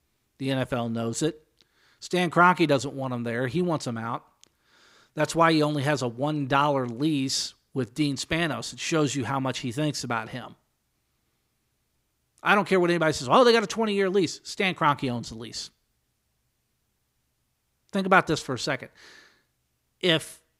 The NFL knows it. Stan Kroenke doesn't want them there, he wants them out. That's why he only has a $1 lease with Dean Spanos. It shows you how much he thinks about him. I don't care what anybody says, oh they got a 20-year lease. Stan Kroenke owns the lease. Think about this for a second. If